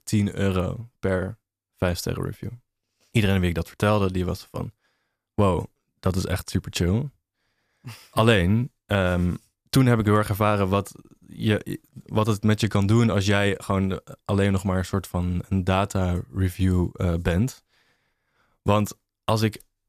10 euro per 5-sterren review. Iedereen wie ik dat vertelde, die was van, wow dat is echt super chill. Alleen, um, toen heb ik heel erg ervaren wat, je, wat het met je kan doen als jij gewoon alleen nog maar een soort van data review uh, bent. Want als ik